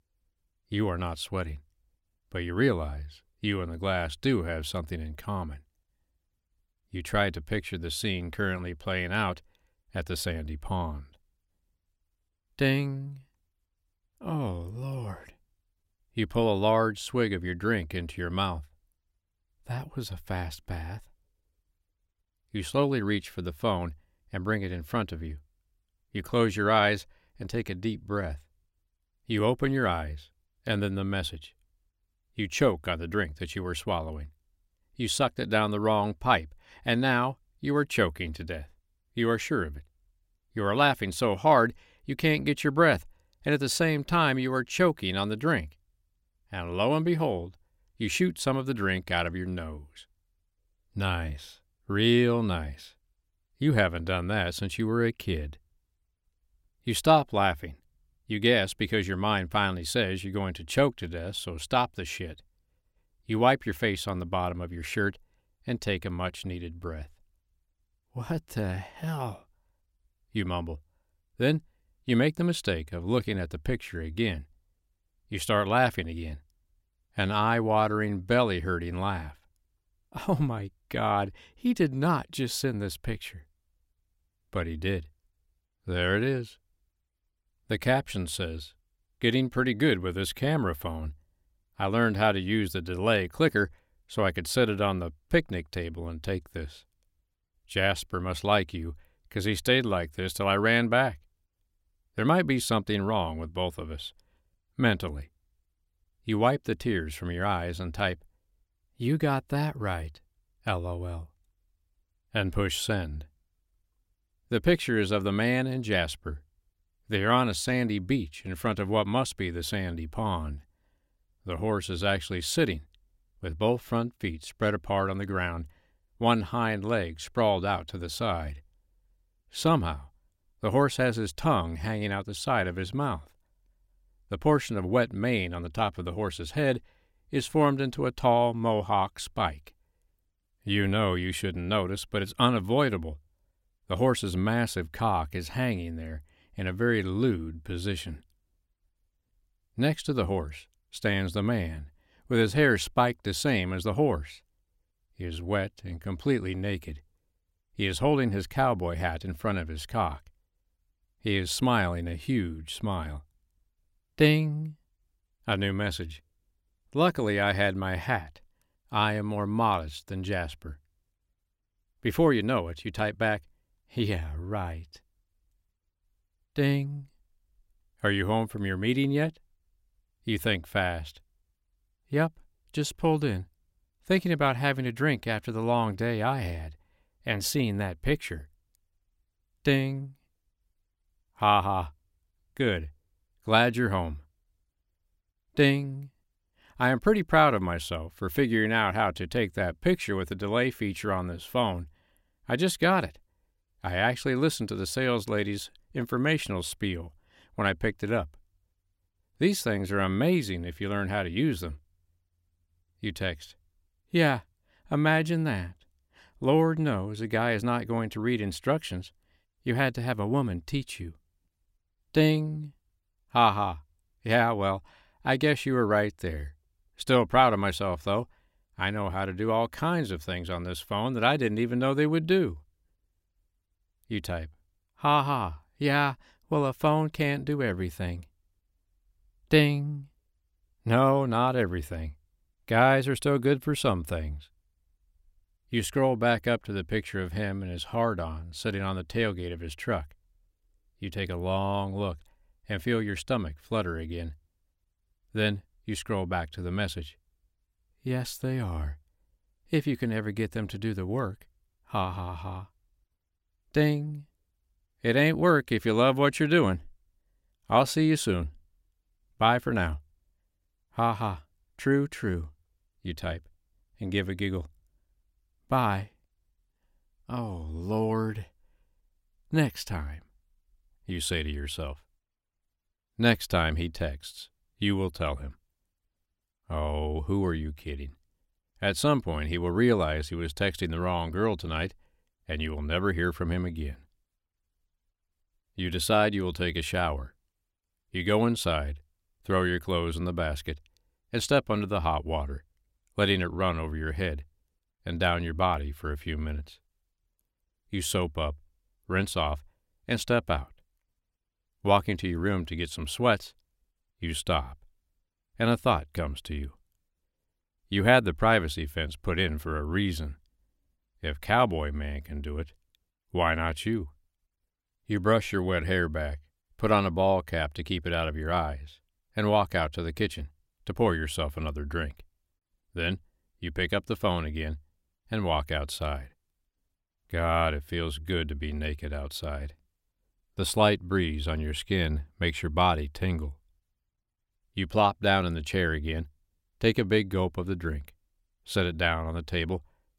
You are not sweating, but you realize you and the glass do have something in common. You try to picture the scene currently playing out at the Sandy Pond. Ding! Oh, Lord! You pull a large swig of your drink into your mouth. That was a fast bath. You slowly reach for the phone and bring it in front of you. You close your eyes and take a deep breath. You open your eyes and then the message. You choke on the drink that you were swallowing. You sucked it down the wrong pipe, and now you are choking to death. You are sure of it. You are laughing so hard you can't get your breath, and at the same time you are choking on the drink. And lo and behold, you shoot some of the drink out of your nose. Nice. Real nice-you haven't done that since you were a kid. You stop laughing-you guess because your mind finally says you're going to choke to death so stop the shit. You wipe your face on the bottom of your shirt and take a much needed breath. "What the hell?" you mumble; then you make the mistake of looking at the picture again. You start laughing again-an eye watering, belly hurting laugh. Oh, my God, he did not just send this picture." But he did. There it is. The caption says, "Getting pretty good with this camera phone. I learned how to use the delay clicker so I could set it on the picnic table and take this." Jasper must like you, "'cause he stayed like this till I ran back. There might be something wrong with both of us, mentally." You wipe the tears from your eyes and type, you got that right, l o l, and push send. The picture is of the man and Jasper. They are on a sandy beach in front of what must be the Sandy Pond. The horse is actually sitting, with both front feet spread apart on the ground, one hind leg sprawled out to the side. Somehow, the horse has his tongue hanging out the side of his mouth. The portion of wet mane on the top of the horse's head. Is formed into a tall mohawk spike. You know you shouldn't notice, but it's unavoidable. The horse's massive cock is hanging there in a very lewd position. Next to the horse stands the man, with his hair spiked the same as the horse. He is wet and completely naked. He is holding his cowboy hat in front of his cock. He is smiling a huge smile. Ding! A new message luckily i had my hat i am more modest than jasper before you know it you type back yeah right ding are you home from your meeting yet you think fast yep just pulled in thinking about having a drink after the long day i had and seeing that picture ding ha ha good glad you're home ding. I am pretty proud of myself for figuring out how to take that picture with the delay feature on this phone. I just got it. I actually listened to the sales lady's informational spiel when I picked it up. These things are amazing if you learn how to use them. You text. Yeah, imagine that. Lord knows a guy is not going to read instructions. You had to have a woman teach you. Ding. Ha ha. Yeah, well, I guess you were right there. Still proud of myself, though. I know how to do all kinds of things on this phone that I didn't even know they would do. You type. Ha ha. Yeah. Well, a phone can't do everything. Ding. No, not everything. Guys are still good for some things. You scroll back up to the picture of him and his hard-on sitting on the tailgate of his truck. You take a long look and feel your stomach flutter again. Then, you scroll back to the message. Yes, they are. If you can ever get them to do the work. Ha, ha, ha. Ding. It ain't work if you love what you're doing. I'll see you soon. Bye for now. Ha, ha. True, true. You type and give a giggle. Bye. Oh, Lord. Next time. You say to yourself. Next time he texts, you will tell him. Oh, who are you kidding? At some point he will realize he was texting the wrong girl tonight, and you will never hear from him again. You decide you will take a shower. You go inside, throw your clothes in the basket, and step under the hot water, letting it run over your head and down your body for a few minutes. You soap up, rinse off, and step out. Walking to your room to get some sweats, you stop. And a thought comes to you: You had the privacy fence put in for a reason; if cowboy man can do it, why not you? You brush your wet hair back, put on a ball cap to keep it out of your eyes, and walk out to the kitchen to pour yourself another drink; then you pick up the phone again and walk outside. God, it feels good to be naked outside; the slight breeze on your skin makes your body tingle. You plop down in the chair again, take a big gulp of the drink, set it down on the table